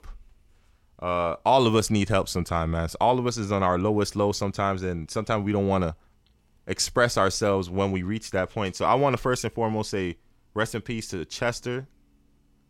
Uh, all of us need help sometimes, man. So all of us is on our lowest low sometimes, and sometimes we don't want to express ourselves when we reach that point. So I want to first and foremost say rest in peace to Chester